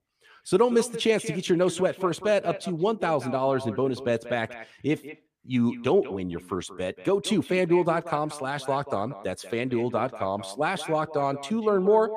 So don't miss the chance to get your no sweat first bet up to $1,000 in bonus bets back if you don't win your first bet go to fanduel.com slash locked on that's fanduel.com slash locked on to learn more